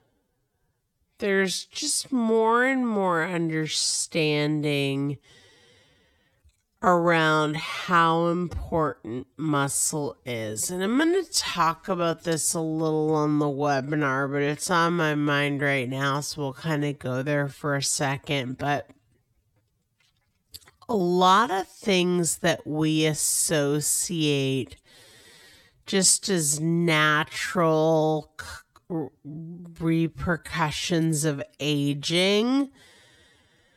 there's just more and more understanding around how important muscle is. And I'm going to talk about this a little on the webinar, but it's on my mind right now. So we'll kind of go there for a second. But a lot of things that we associate just as natural repercussions of aging